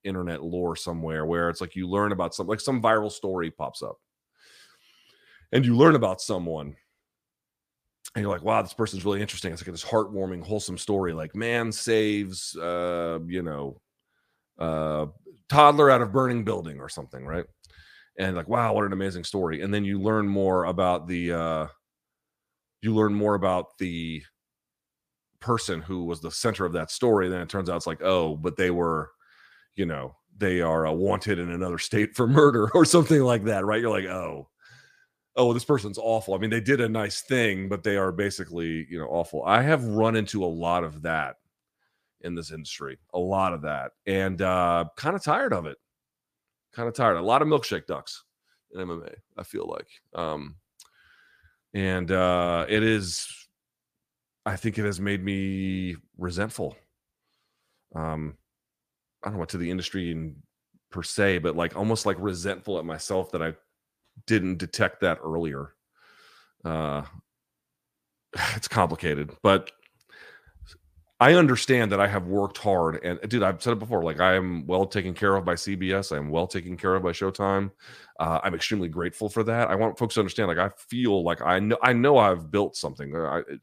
internet lore somewhere where it's like you learn about some like some viral story pops up and you learn about someone and you're like wow this person's really interesting it's like this heartwarming wholesome story like man saves uh you know uh toddler out of burning building or something right and like wow what an amazing story and then you learn more about the uh you learn more about the person who was the center of that story then it turns out it's like oh but they were you know they are wanted in another state for murder or something like that right you're like oh oh this person's awful i mean they did a nice thing but they are basically you know awful i have run into a lot of that in this industry a lot of that and uh kind of tired of it kind of tired a lot of milkshake ducks in mma i feel like um and uh it is I think it has made me resentful. Um, I don't know what to the industry in, per se, but like almost like resentful at myself that I didn't detect that earlier. Uh it's complicated, but I understand that I have worked hard and dude, I've said it before, like I am well taken care of by CBS, I am well taken care of by Showtime. Uh, I'm extremely grateful for that. I want folks to understand, like I feel like I know I know I've built something. I